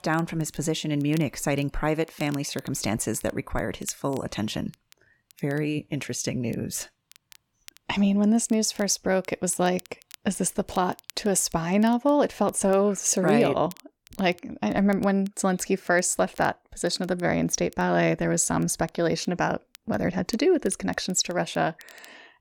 down from his position in munich citing private family circumstances that required his full attention very interesting news. I mean, when this news first broke, it was like, is this the plot to a spy novel? It felt so surreal. Right. Like I remember when Zelensky first left that position of the Bavarian State Ballet, there was some speculation about whether it had to do with his connections to Russia.